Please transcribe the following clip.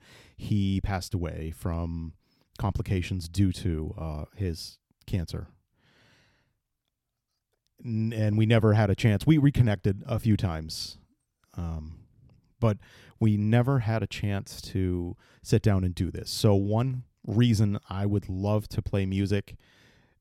he passed away from complications due to uh, his cancer. And we never had a chance. We reconnected a few times, um, but we never had a chance to sit down and do this. So, one reason I would love to play music,